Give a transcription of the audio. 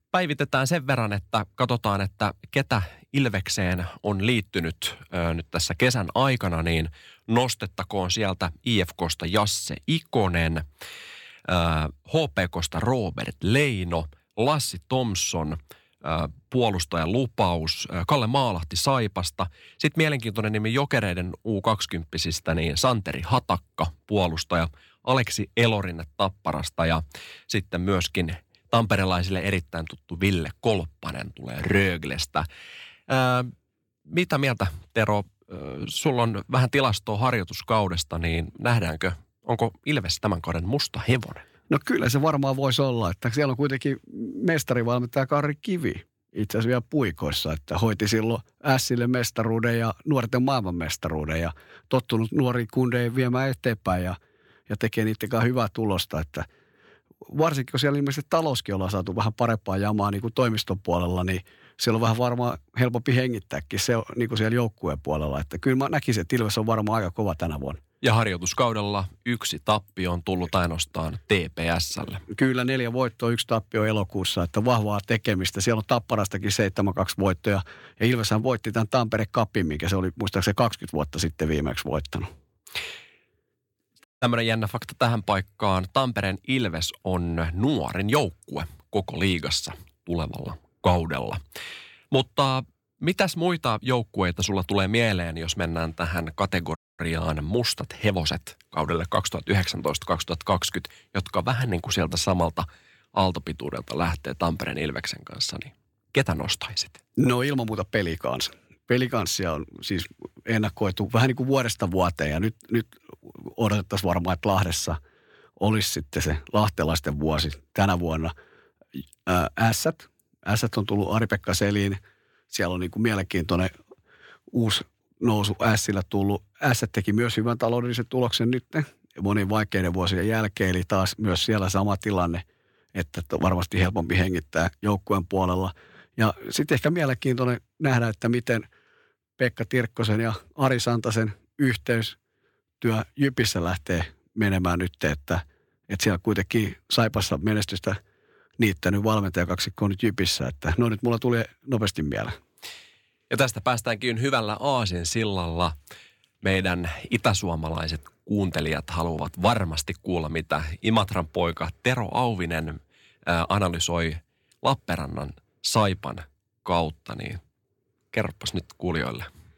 päivitetään sen verran, että katsotaan, että ketä Ilvekseen on liittynyt äh, nyt tässä kesän aikana, niin nostettakoon sieltä IFKsta Jasse Ikonen, HP äh, HPKsta Robert Leino, Lassi Thompson, äh, puolustajan lupaus, äh, Kalle Maalahti Saipasta, sitten mielenkiintoinen nimi Jokereiden u 20 niin Santeri Hatakka, puolustaja, Aleksi Elorinne Tapparasta ja sitten myöskin Tamperelaisille erittäin tuttu Ville Kolppanen tulee Rööglestä. Öö, mitä mieltä, Tero? Sulla on vähän tilastoa harjoituskaudesta, niin nähdäänkö, onko Ilves tämän kauden musta hevonen? No kyllä se varmaan voisi olla, että siellä on kuitenkin mestarivalmentaja Kari Kivi itse asiassa vielä puikoissa, että hoiti silloin ässille mestaruuden ja nuorten maailman mestaruuden ja tottunut nuoriin kunde viemään eteenpäin ja, ja tekee niitä hyvää tulosta, että varsinkin jos siellä talouskiolla saatu vähän parempaa jamaa niin kuin toimiston puolella, niin siellä on vähän varmaan helpompi hengittääkin se niin siellä joukkueen puolella. Että kyllä mä näkisin, että Ilves on varmaan aika kova tänä vuonna. Ja harjoituskaudella yksi tappio on tullut ainoastaan TPSlle. Kyllä neljä voittoa, yksi tappio elokuussa, että vahvaa tekemistä. Siellä on tapparastakin 7-2 voittoja. Ja Ilveshän voitti tämän tampere Kappiin, mikä se oli muistaakseni 20 vuotta sitten viimeksi voittanut tämmöinen jännä fakta tähän paikkaan. Tampereen Ilves on nuorin joukkue koko liigassa tulevalla kaudella. Mutta mitäs muita joukkueita sulla tulee mieleen, jos mennään tähän kategoriaan mustat hevoset kaudelle 2019-2020, jotka vähän niin kuin sieltä samalta aaltopituudelta lähtee Tampereen Ilveksen kanssa, niin ketä nostaisit? No ilman muuta pelikaansa pelikanssia on siis ennakoitu vähän niin kuin vuodesta vuoteen. Ja nyt, nyt odotettaisiin varmaan, että Lahdessa olisi sitten se lahtelaisten vuosi tänä vuonna. Ässät. Ässät on tullut ari Siellä on niin kuin mielenkiintoinen uusi nousu Ässillä tullut. Ässät teki myös hyvän taloudellisen tuloksen nyt monien vaikeiden vuosien jälkeen. Eli taas myös siellä sama tilanne, että on varmasti helpompi hengittää joukkueen puolella. Ja sitten ehkä mielenkiintoinen Nähdään, että miten Pekka Tirkkosen ja Ari Santasen yhteistyö Jypissä lähtee menemään nyt, että, että siellä kuitenkin Saipassa menestystä niittänyt valmentajakaksikkoon nyt Jypissä, että no nyt mulla tulee nopeasti mieleen. Ja tästä päästäänkin hyvällä aasin sillalla. Meidän itäsuomalaiset kuuntelijat haluavat varmasti kuulla, mitä Imatran poika Tero Auvinen äh, analysoi Lapperannan Saipan kautta. Niin Kerropas nyt kuulijoille.